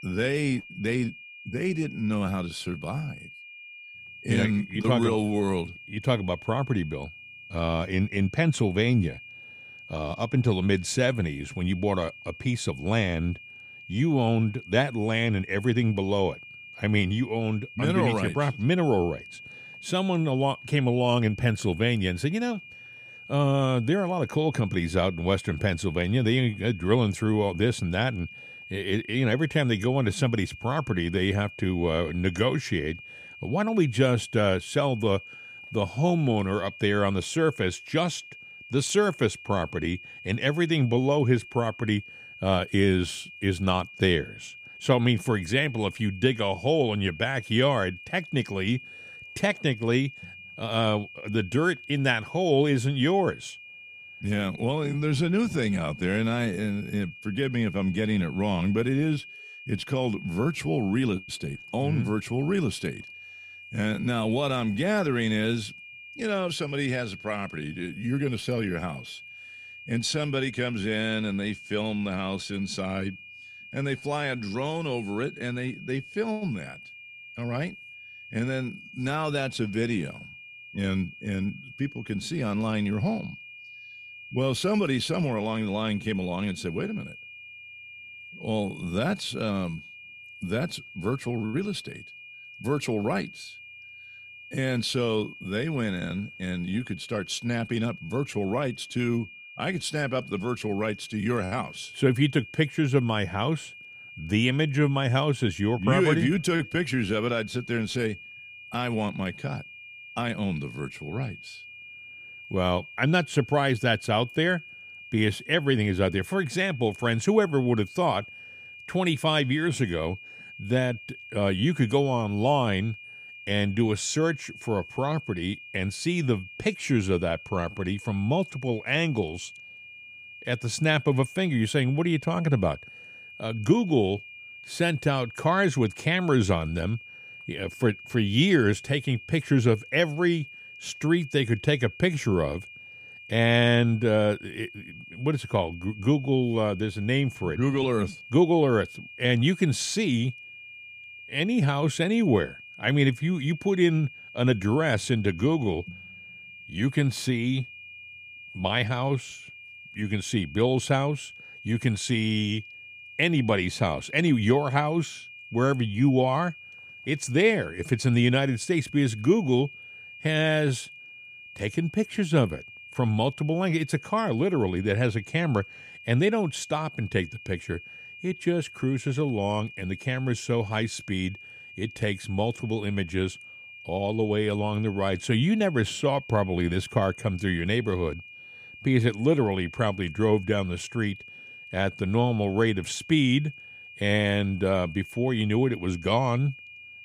they they they didn't know how to survive in you know, you the talk real about, world, you talk about property bill. Uh, in in Pennsylvania, uh, up until the mid seventies, when you bought a, a piece of land, you owned that land and everything below it. I mean, you owned mineral rights. Property, mineral rights. Someone along, came along in Pennsylvania and said, you know, uh, there are a lot of coal companies out in western Pennsylvania. They're drilling through all this and that, and it, it, you know, every time they go onto somebody's property, they have to uh, negotiate. Why don't we just uh, sell the, the homeowner up there on the surface just the surface property and everything below his property uh, is, is not theirs. So I mean, for example, if you dig a hole in your backyard, technically, technically, uh, the dirt in that hole isn't yours. Yeah, well, and there's a new thing out there, and I and, and forgive me if I'm getting it wrong, but it is it's called virtual real estate, own mm-hmm. virtual real estate. And now, what I'm gathering is, you know, somebody has a property, you're going to sell your house. And somebody comes in and they film the house inside and they fly a drone over it and they, they film that. All right. And then now that's a video and, and people can see online your home. Well, somebody somewhere along the line came along and said, wait a minute. Well, that's, um, that's virtual real estate, virtual rights and so they went in and you could start snapping up virtual rights to i could snap up the virtual rights to your house so if you took pictures of my house the image of my house is your property you, if you took pictures of it i'd sit there and say i want my cut i own the virtual rights well i'm not surprised that's out there because everything is out there for example friends whoever would have thought 25 years ago that uh, you could go online and do a search for a property and see the pictures of that property from multiple angles at the snap of a finger. You're saying, what are you talking about? Uh, Google sent out cars with cameras on them uh, for, for years, taking pictures of every street they could take a picture of. And uh, it, what is it called? G- Google, uh, there's a name for it Google Earth. Google Earth. And you can see any house anywhere. I mean, if you, you put in an address into Google, you can see my house. You can see Bill's house. You can see anybody's house, any your house, wherever you are. It's there if it's in the United States, because Google has taken pictures of it from multiple angles. It's a car, literally, that has a camera, and they don't stop and take the picture. It just cruises along, and the camera is so high speed. It takes multiple images all the way along the ride, so you never saw probably this car come through your neighborhood, because it literally probably drove down the street at the normal rate of speed, and uh, before you knew it, it was gone,